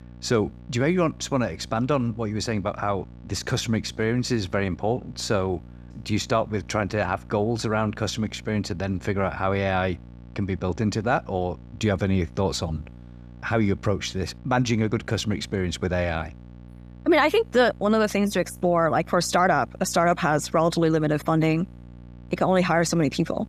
So, do you maybe want, just want to expand on what you were saying about how this customer experience is very important? So, do you start with trying to have goals around customer experience and then figure out how AI can be built into that? Or do you have any thoughts on how you approach this, managing a good customer experience with AI? I mean, I think that one of the things to explore, like for a startup, a startup has relatively limited funding. It can only hire so many people.